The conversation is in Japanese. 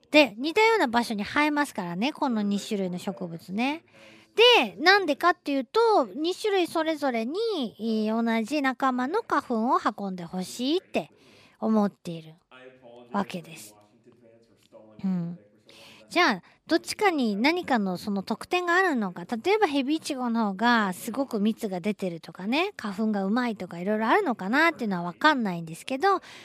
で似たような場所に生えますからねこの2種類の植物ね。でなんでかっていうと2種類それぞれに同じ仲間の花粉を運んでほしいって思っているわけです。うんじゃあどっちかに何かのその特典があるのか例えばヘビイチゴの方がすごく蜜が出てるとかね花粉がうまいとかいろいろあるのかなっていうのは分かんないんですけど